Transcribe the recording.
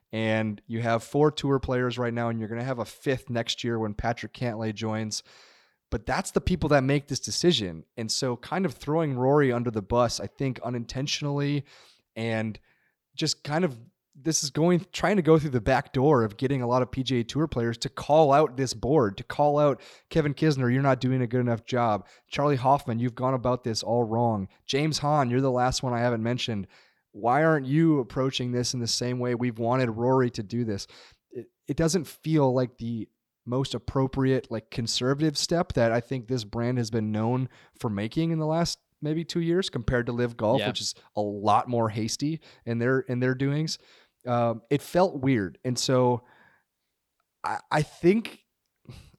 And you have four Tour players right now, and you're going to have a fifth next year when Patrick Cantlay joins. But that's the people that make this decision. And so, kind of throwing Rory under the bus, I think, unintentionally and just kind of this is going trying to go through the back door of getting a lot of PGA Tour players to call out this board to call out Kevin Kisner. You're not doing a good enough job, Charlie Hoffman. You've gone about this all wrong, James Hahn. You're the last one I haven't mentioned. Why aren't you approaching this in the same way we've wanted Rory to do this? It, it doesn't feel like the most appropriate, like conservative step that I think this brand has been known for making in the last maybe two years compared to Live Golf, yeah. which is a lot more hasty in their in their doings. Um, it felt weird, and so I, I think